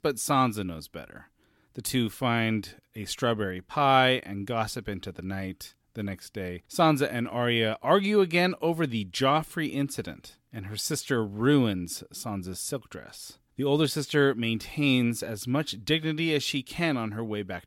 but Sansa knows better. The two find a strawberry pie and gossip into the night. The next day, Sansa and Arya argue again over the Joffrey incident, and her sister ruins Sansa's silk dress. The older sister maintains as much dignity as she can on her way back